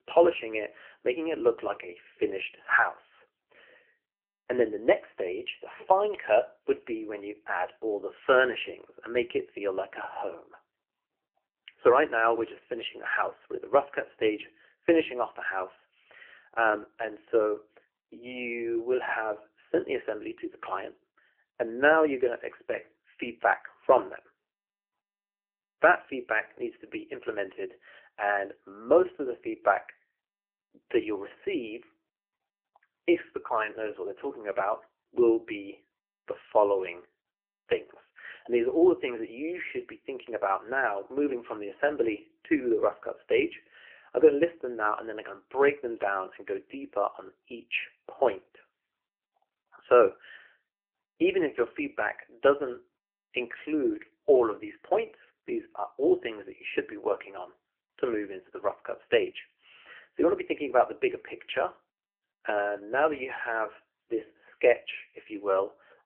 polishing it, making it look like a finished house. And then the next stage, the fine cut, would be when you add all the furnishings and make it feel like a home. So, right now we're just finishing the house. We're at the rough cut stage, finishing off the house. Um, and so you will have sent the assembly to the client. And now you're going to expect feedback from them. That feedback needs to be implemented. And most of the feedback that you'll receive, if the client knows what they're talking about, will be the following. Things. And these are all the things that you should be thinking about now moving from the assembly to the rough cut stage. I'm going to list them now and then I'm going to break them down and go deeper on each point. So, even if your feedback doesn't include all of these points, these are all things that you should be working on to move into the rough cut stage. So, you want to be thinking about the bigger picture. And uh, now that you have this sketch, if you will,